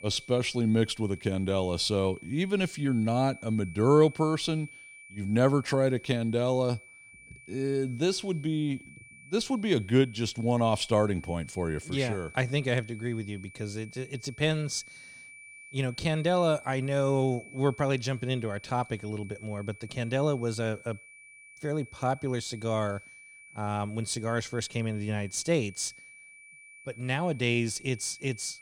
especially mixed with a candela so even if you're not a maduro person, you've never tried a candela uh, this would be this would be a good just one off starting point for you for yeah, sure I think I have to agree with you because it it depends. You know, Candela. I know we're probably jumping into our topic a little bit more, but the Candela was a, a fairly popular cigar um, when cigars first came into the United States. But nowadays, it's it's